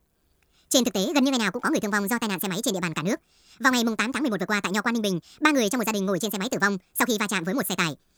Trên thực tế, gần như ngày nào cũng có người thương vong do tai nạn xe máy trên địa bàn cả nước. Vào ngày 8 tháng 11 vừa qua tại Nho Quan Ninh Bình, ba người trong một gia đình ngồi trên xe máy tử vong sau khi va chạm với một xe tải.